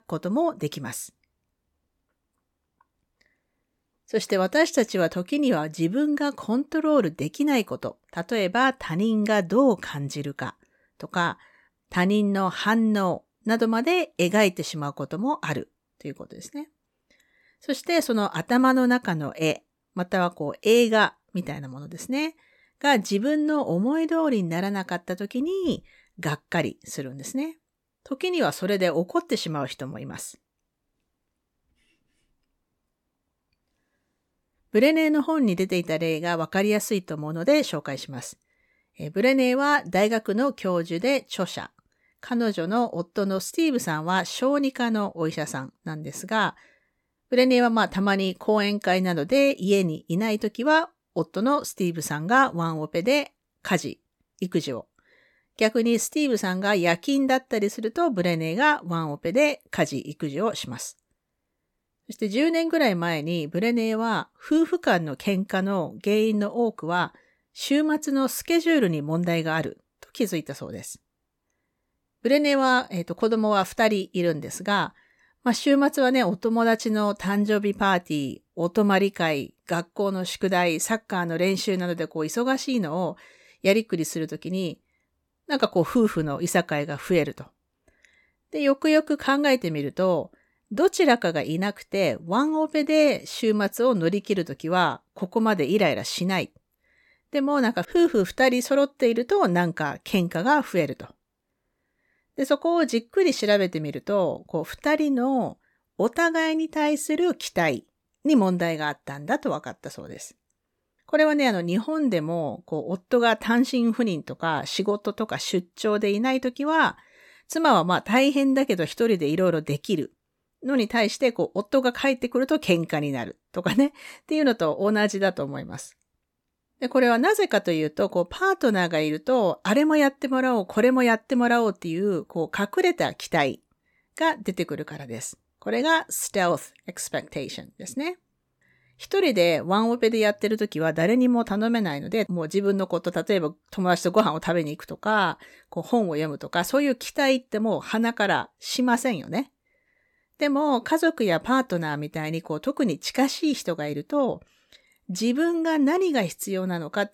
こともできますそして私たちは時には自分がコントロールできないこと例えば他人がどう感じるかとか他人の反応などまで描いてしまうこともあるということですねそしてその頭の中の絵または映画みたいなものですね。が自分の思い通りにならなかった時にがっかりするんですね。時にはそれで怒ってしまう人もいます。ブレネーの本に出ていた例がわかりやすいと思うので紹介します。えブレネーは大学の教授で著者。彼女の夫のスティーブさんは小児科のお医者さんなんですが、ブレネーはまあたまに講演会などで家にいない時は夫のスティーブさんがワンオペで家事、育児を。逆にスティーブさんが夜勤だったりするとブレネーがワンオペで家事、育児をします。そして10年ぐらい前にブレネーは夫婦間の喧嘩の原因の多くは週末のスケジュールに問題があると気づいたそうです。ブレネーは、えー、と子供は2人いるんですが、まあ、週末はね、お友達の誕生日パーティー、お泊まり会、学校の宿題、サッカーの練習などでこう忙しいのをやりくりするときに、なんかこう夫婦の居酒屋が増えると。で、よくよく考えてみると、どちらかがいなくてワンオペで週末を乗り切るときは、ここまでイライラしない。でもなんか夫婦二人揃っていると、なんか喧嘩が増えると。そこをじっくり調べてみると、こう、二人のお互いに対する期待に問題があったんだと分かったそうです。これはね、あの、日本でも、こう、夫が単身不妊とか仕事とか出張でいないときは、妻はまあ大変だけど一人でいろいろできるのに対して、こう、夫が帰ってくると喧嘩になるとかね、っていうのと同じだと思います。でこれはなぜかというとこう、パートナーがいると、あれもやってもらおう、これもやってもらおうっていう、こう隠れた期待が出てくるからです。これが stealth expectation ですね。一人でワンオペでやっているときは誰にも頼めないので、もう自分のこと、例えば友達とご飯を食べに行くとか、こう本を読むとか、そういう期待ってもう鼻からしませんよね。でも、家族やパートナーみたいにこう特に近しい人がいると、自分が何が必要なのかっ